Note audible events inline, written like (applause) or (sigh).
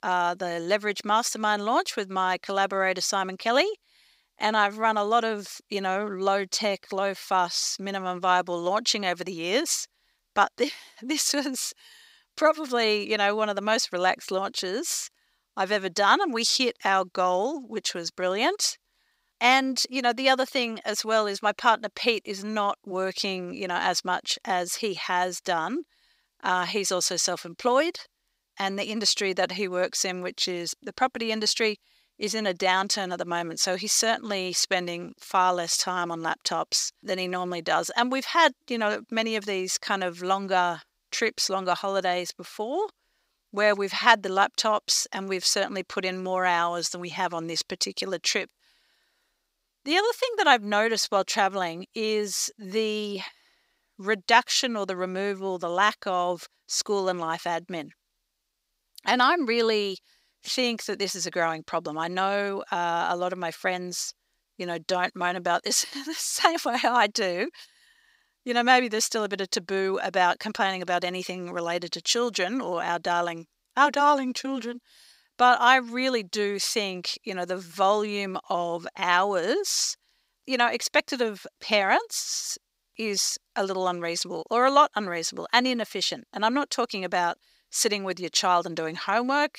uh, the leverage mastermind launch with my collaborator Simon Kelly. And I've run a lot of you know low-tech, low fuss, minimum viable launching over the years. But this was probably you know one of the most relaxed launches I've ever done, and we hit our goal, which was brilliant. And you know the other thing as well is my partner Pete is not working you know as much as he has done. Uh, he's also self-employed, and the industry that he works in, which is the property industry, is in a downturn at the moment. So he's certainly spending far less time on laptops than he normally does. And we've had, you know, many of these kind of longer trips, longer holidays before, where we've had the laptops and we've certainly put in more hours than we have on this particular trip. The other thing that I've noticed while traveling is the reduction or the removal, the lack of school and life admin. And I'm really. Think that this is a growing problem. I know uh, a lot of my friends, you know, don't moan about this (laughs) the same way I do. You know, maybe there's still a bit of taboo about complaining about anything related to children or our darling, our darling children. But I really do think, you know, the volume of hours, you know, expected of parents is a little unreasonable or a lot unreasonable and inefficient. And I'm not talking about sitting with your child and doing homework